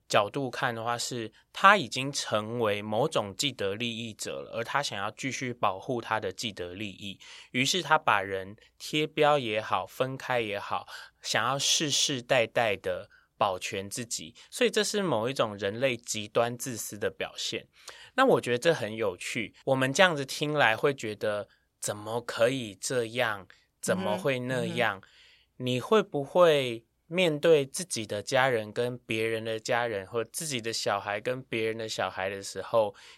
角度看的话，是他已经成为某种既得利益者，而他想要继续保护他的既得利益，于是他把人贴标也好、分开也好，想要世世代代的保全自己。所以这是某一种人类极端自私的表现。那我觉得这很有趣，我们这样子听来会觉得怎么可以这样？怎么会那样、嗯嗯？你会不会面对自己的家人跟别人的家人，或者自己的小孩跟别人的小孩的时候